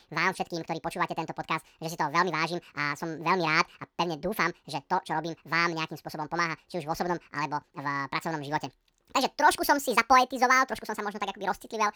vám všetkým, ktorí počúvate tento podcast, že si to veľmi vážim a som veľmi rád a pevne dúfam, že to, čo robím, vám nejakým spôsobom pomáha, či už v osobnom alebo v pracovnom živote. Takže trošku som si zapoetizoval, trošku som sa možno tak akoby rozcitlivel